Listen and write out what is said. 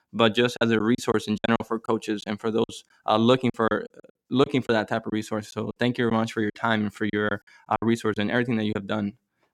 but just as a resource in general for coaches and for those uh, looking for looking for that type of resource. So thank you very much for your time and for your uh, resource and everything that you have done